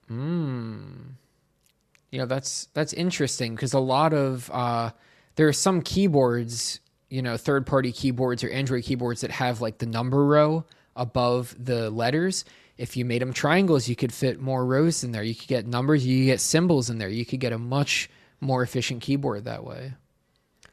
Hmm. You know, that's interesting because a lot of uh, there are some keyboards. You know, third-party keyboards or Android keyboards that have like the number row above the letters. If you made them triangles, you could fit more rows in there. You could get numbers, you could get symbols in there. You could get a much more efficient keyboard that way.